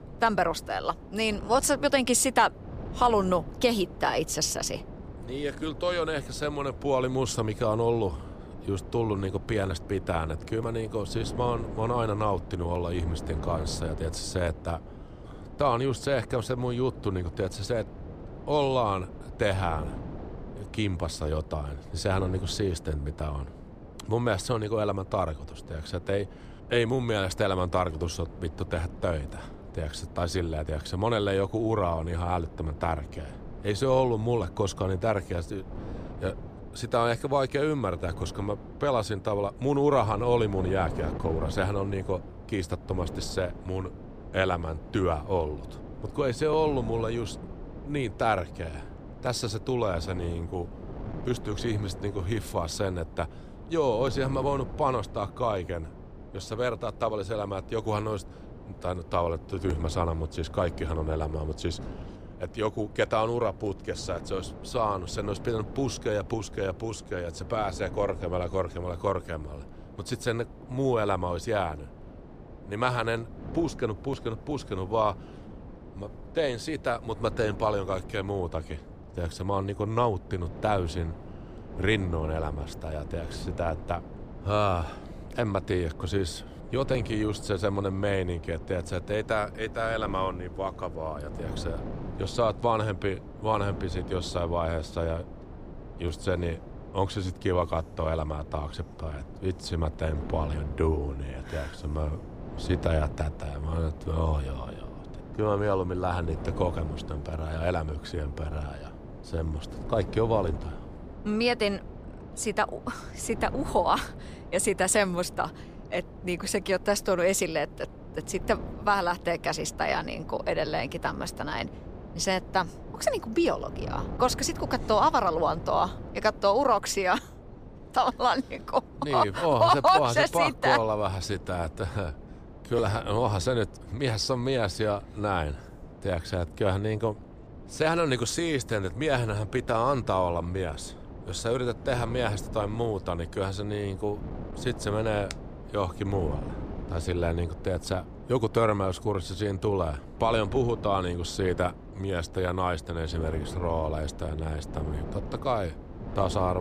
tämän perusteella. Niin oot sä jotenkin sitä halunnut kehittää itsessäsi? Niin ja kyllä toi on ehkä semmoinen puoli musta, mikä on ollut just tullut niinku pienestä pitään. Että kyllä mä niinku siis mä oon, mä oon aina nauttinut olla ihmisten kanssa. Ja tietysti se, että tämä on just se ehkä se mun juttu, niin te, että se, että ollaan, tehdään kimpassa jotain, niin sehän on niin kuin siistein, mitä on. Mun mielestä se on niin elämän tarkoitus, ei, ei, mun mielestä elämän tarkoitus on vittu tehdä töitä, te, että, tai silleen, te, monelle joku ura on ihan älyttömän tärkeä. Ei se ollut mulle koskaan niin tärkeä, ja sitä on ehkä vaikea ymmärtää, koska mä pelasin tavallaan, mun urahan oli mun jääkiekkoura, sehän on niin kuin kiistattomasti se mun elämän työ ollut. Mutta kun ei se ollut mulle just niin tärkeä. Tässä se tulee se niinku, ihmiset niinku hiffaa sen, että joo, olisihan mä voinut panostaa kaiken. Jos sä vertaat tavalliselämää, että jokuhan olisi, tai nyt tavallinen tyhmä sana, mutta siis kaikkihan on elämää, mutta siis että joku, ketä on ura putkessa, että se olisi saanut, sen olisi pitänyt puskeja ja puskeja, ja puskeja, puskeja, että se pääsee korkeammalle ja korkeammalle ja korkeammalle. Mutta sitten sen muu elämä olisi jäänyt. Niin mähän en Puskenut, puskenut, puskenut vaan. Mä tein sitä, mutta mä tein paljon kaikkea muutakin, Se Mä oon niin nauttinut täysin rinnoin elämästä ja tiedätkö? sitä, että äh, en mä tiedä, kun siis jotenkin just se semmonen meininki, että tiedätkö? että ei, tää, ei tää elämä on niin vakavaa ja tiedätkö? jos sä oot vanhempi, vanhempi sit jossain vaiheessa ja just se, niin onko se sit kiva katsoa elämää taaksepäin, että vitsi mä tein paljon duunia, tiedätkö? mä sitä ja tätä. Ja mä olen, että, oh, joo, joo. Kyllä mä mieluummin lähden niiden kokemusten perään ja elämyksien perään ja semmoista. Kaikki on valintoja. Mietin sitä, sitä uhoa ja sitä semmoista, että niin kuin sekin on tässä tuonut esille, että, että, että, sitten vähän lähtee käsistä ja niin kuin edelleenkin tämmöistä näin. Niin se, että onko se niin biologiaa? Koska sitten kun katsoo avaraluontoa ja katsoo uroksia, tavallaan niin kuin... Oh, niin, oh, oh, oh, se, se, se sitä? Olla vähän sitä, että Kyllähän onhan se nyt, mies on mies ja näin. Tiedätkö, että niin kuin, sehän on niin kuin siisteen, että miehenähän pitää antaa olla mies. Jos sä yrität tehdä miehestä tai muuta, niin kyllähän se, niin kuin, sit se menee johonkin muualle. Tai silleen, sä niin joku törmäyskurssi siinä tulee. Paljon puhutaan niin kuin siitä miestä ja naisten esimerkiksi rooleista ja näistä. Totta kai.